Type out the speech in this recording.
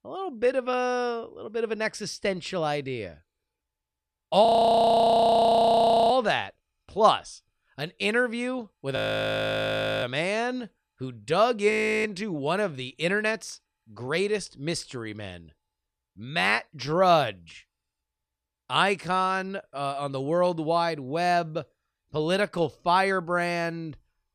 a little bit of a, a little bit of an existential idea all that plus an interview with a man who dug into one of the internet's greatest mystery men matt drudge icon uh, on the world wide web political firebrand